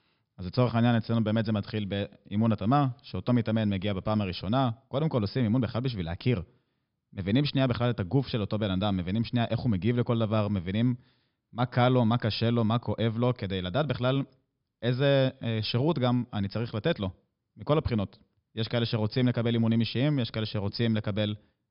אז לצורך העניין אצלנו באמת זה מתחיל באימון התאמה, שאותו מתאמן מגיע בפעם הראשונה. קודם כל עושים אימון בכלל בשביל להכיר. מבינים שנייה בכלל את הגוף של אותו בן אדם, מבינים שנייה איך הוא מגיב לכל דבר, מבינים מה קל לו, מה קשה לו, מה כואב לו, כדי לדעת בכלל איזה שירות גם אני צריך לתת לו, מכל הבחינות. יש כאלה שרוצים לקבל אימונים אישיים, יש כאלה שרוצים לקבל